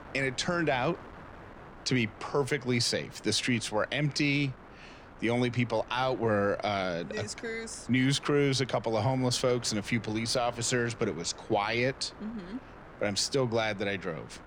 And it turned out to be perfectly safe. The streets were empty. The only people out were uh, news, a, news crews, a couple of homeless folks, and a few police officers, but it was quiet. Mm-hmm. But I'm still glad that I drove.